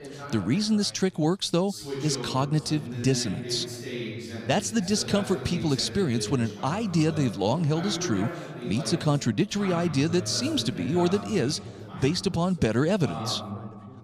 The reason this trick works, though, is cognitive dissonance. That's the discomfort people experience when an idea they've long held as true meets a contradictory idea that seems to be, or that is, based upon better evidence.